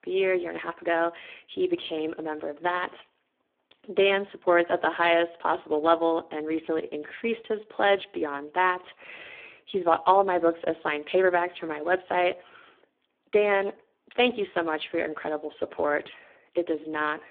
a year, year and a half ago, he became a member of that. Dan supports at the highest possible level and recently increased his pledge beyond that. He's bought all of my books as signed paperbacks for my website. Dan, thank you so much for your incredible support. It does not